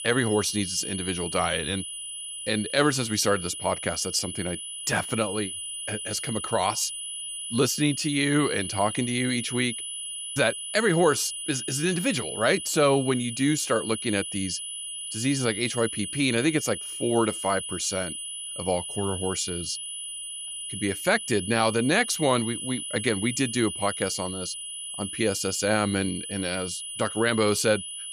every horse needs its individual diet, and and ever since we started this podcast, that's something I definitely a- has come across listening to you and talking to you each week. That every horse is is an individual, right? So when you do start looking at these diseases like HYPP, and I think it's like four to five percent of all quarter horses could be affected. Now the next one, we we again we did do a podcast on this on PSSM and and as Dr. Rambo said